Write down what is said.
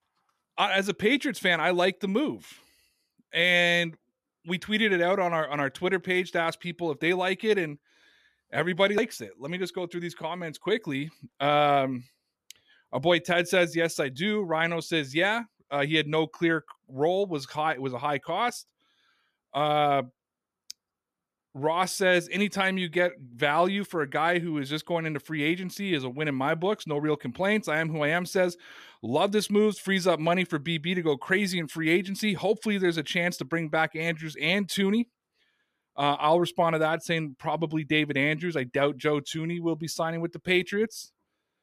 as a Patriots fan, I like the move. And. We tweeted it out on our on our Twitter page to ask people if they like it and everybody likes it. Let me just go through these comments quickly. Um our boy Ted says, Yes, I do. Rhino says yeah. Uh he had no clear role, was high it was a high cost. Uh Ross says, anytime you get value for a guy who is just going into free agency is a win in my books. No real complaints. I am who I am, says, love this moves, frees up money for BB to go crazy in free agency. Hopefully there's a chance to bring back Andrews and Tooney. Uh, I'll respond to that saying probably David Andrews. I doubt Joe Tooney will be signing with the Patriots.